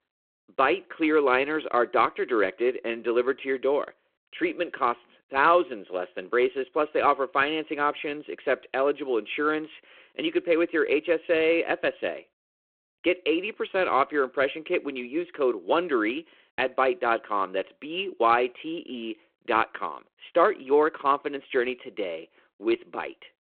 Bite clear liners are doctor directed and delivered to your door. Treatment costs thousands less than braces, plus, they offer financing options, accept eligible insurance, and you could pay with your HSA, FSA. Get 80% off your impression kit when you use code WONDERY at That's BYTE.com. That's B Y T E.com. Start your confidence journey today with BYTE.